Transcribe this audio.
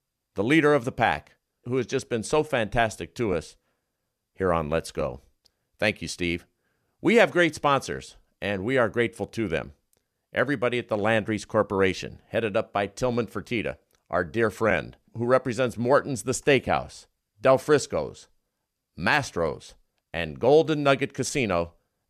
The leader of the pack, who has just been so fantastic to us here on Let's Go. Thank you, Steve. We have great sponsors, and we are grateful to them. Everybody at the Landry's Corporation, headed up by Tillman Fertita, our dear friend, who represents Morton's The Steakhouse, Del Frisco's, Mastros, and Golden Nugget